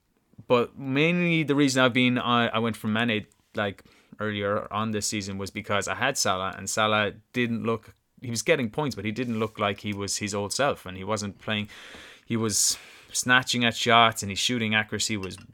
But mainly the reason I've been I I went from Mane like earlier on this season was because I had Salah and Salah didn't look. He was getting points, but he didn't look like he was his old self, and he wasn't playing. He was snatching at shots and his shooting accuracy was